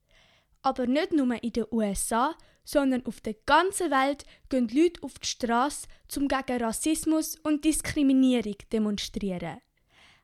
Aber nicht nur in den USA. Sondern auf der ganzen Welt gehen Leute auf die Strasse, zum Gegen Rassismus und Diskriminierung demonstriere.